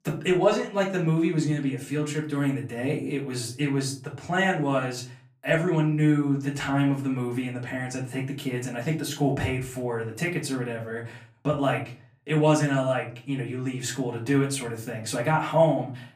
the, it wasn't like the movie was going to be a field trip during the day. It was, it was the plan was everyone knew the time of the movie and the parents had to take the kids. And I think the school paid for the tickets or whatever. But like, it wasn't a like, you know, you leave school to do it sort of thing. So I got home